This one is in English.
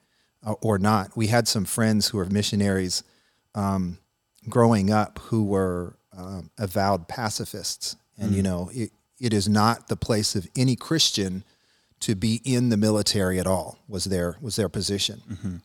Or not. We had some friends who were missionaries um, growing up, who were um, avowed pacifists, and Mm -hmm. you know, it it is not the place of any Christian to be in the military at all. Was their was their position? Mm -hmm.